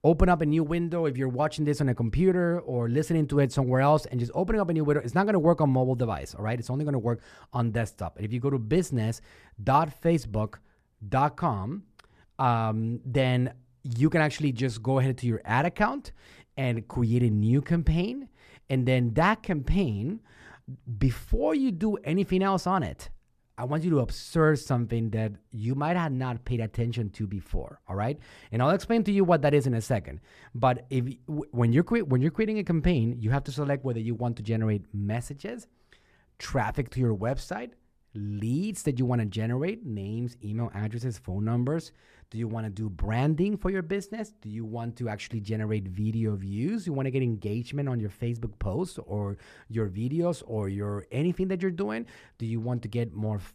open up a new window if you're watching this on a computer or listening to it somewhere else and just opening up a new window. It's not going to work on mobile device, all right? It's only going to work on desktop. And if you go to business.facebook.com, um, then you can actually just go ahead to your ad account and create a new campaign. And then that campaign, before you do anything else on it, I want you to observe something that you might have not paid attention to before, all right? And I'll explain to you what that is in a second. But if when you when you're creating a campaign, you have to select whether you want to generate messages, traffic to your website, leads that you want to generate names, email addresses, phone numbers? Do you want to do branding for your business? Do you want to actually generate video views? You want to get engagement on your Facebook posts or your videos or your anything that you're doing? Do you want to get more